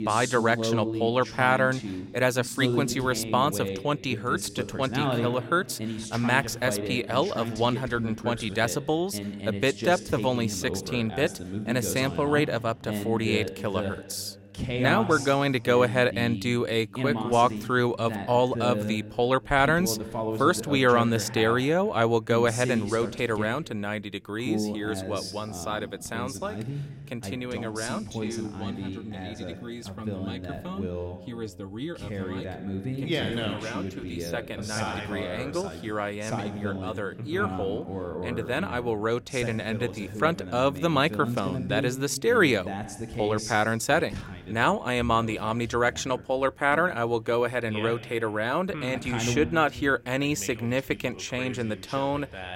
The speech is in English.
bidirectional polar pattern it has a frequency response of 20 hz to 20 kilohertz a max spl of 120 decibels a bit depth of only 16 bit and a sample rate of up to 48 kilohertz now we're going to go ahead and do a quick walkthrough of all of the polar patterns First, we are on the stereo. I will go ahead and rotate around to 90 degrees. Here's what one side of it sounds like. Continuing around to 180 degrees from the microphone. Here is the rear of the mic. Continuing around to the second 90 degree angle. Here I am in your other ear hole. And then I will rotate and end at the front of the microphone. That is the stereo. Polar pattern setting. Now, I am on the omnidirectional polar pattern. I will go ahead and rotate around, and you should not hear any significant change in the tone